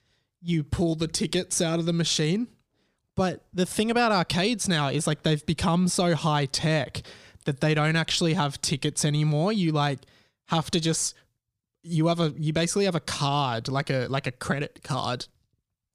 you pull the tickets out of the machine but the thing about arcades now is like they've become so high tech that they don't actually have tickets anymore you like have to just you have a you basically have a card like a like a credit card